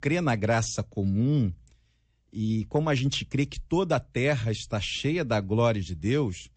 crê na graça comum, e como a gente crê que toda a terra está cheia da glória de Deus,